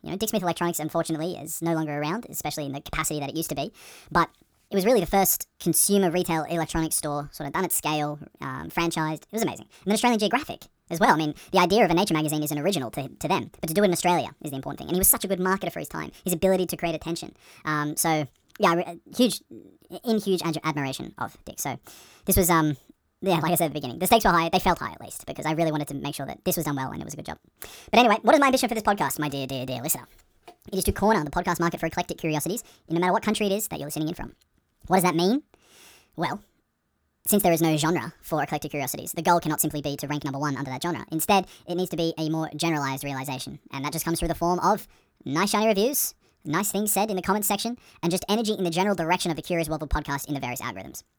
You know, Dick Smith Electronics, unfortunately, is no longer around, especially in the capacity that it used to be. But it was really the first consumer retail electronics store, sort of done at scale, um, franchised. It was amazing. And then Australian Geographic. As well, I mean, the idea of a nature magazine is an original to to them, but to do it in Australia is the important thing. And he was such a good marketer for his time, his ability to create attention. Um, so, yeah, huge in huge ad- admiration of Dick. So, this was, um, yeah, like I said at the beginning, the stakes were high. They felt high at least because I really wanted to make sure that this was done well, and it was a good job. But anyway, what is my ambition for this podcast, my dear, dear, dear listener? It is to corner the podcast market for eclectic curiosities in no matter what country it is that you're listening in from. What does that mean? Well, since there is no genre for eclectic curiosities, the goal cannot simply be to rank number one under that genre. Instead, it needs to be a more generalized realization. And that just comes through the form of nice, shiny reviews, nice things said in the comments section. And just energy in the general direction of the Curious World podcast in the various algorithms.